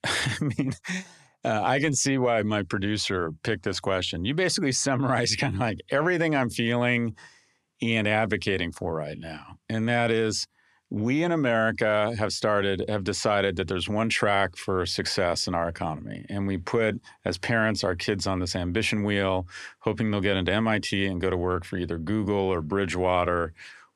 I mean, uh, I can see why my producer picked this question. You basically summarize kind of like everything I'm feeling and advocating for right now. And that is we in America have started, have decided that there's one track for success in our economy. And we put as parents, our kids on this ambition wheel, hoping they'll get into MIT and go to work for either Google or Bridgewater